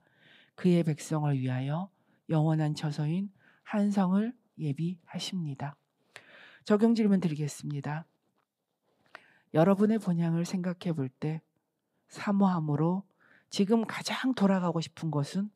그의 백성을 위하여 영원한 처서인 한성을 예비하십니다. 적용질문 드리겠습니다. 여러분의 본향을 생각해 볼때 사모함으로 지금 가장 돌아가고 싶은 것은